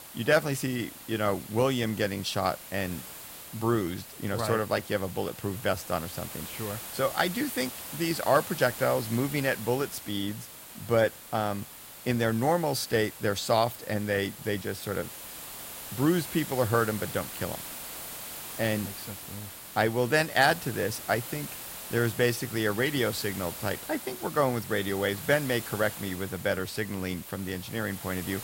You definitely see, you know, William getting shot and bruised, you know, right. sort of like you have a bulletproof vest on or something. Sure. So I do think these are projectiles moving at bullet speeds, but um in their normal state they're soft and they they just sort of bruise people or hurt them but don't kill them. And makes sense to me. I will then add to this, I think there is basically a radio signal type. I think we're going with radio waves. Ben may correct me with a better signaling from the engineering point of view,